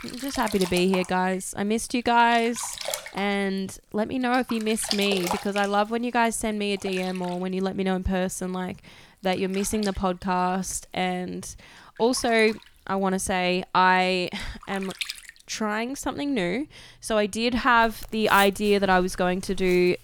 I'm just happy to be here, guys. I missed you, guys. And let me know if you missed me because I love when you guys send me a DM or when you let me know in person, like that you're missing the podcast. And also, I want to say I am trying something new. So, I did have the idea that I was going to do